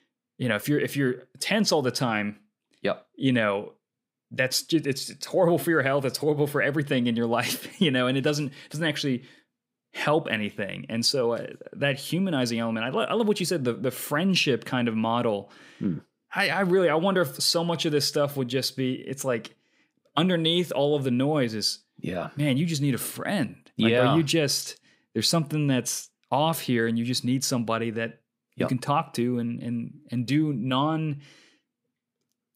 you know, if you're if you're tense all the time, yeah You know, that's just, it's, it's horrible for your health. It's horrible for everything in your life, you know. And it doesn't it doesn't actually help anything and so uh, that humanizing element I, lo- I love what you said the, the friendship kind of model hmm. I, I really I wonder if so much of this stuff would just be it's like underneath all of the noise is yeah man you just need a friend like, yeah are you just there's something that's off here and you just need somebody that yep. you can talk to and and and do non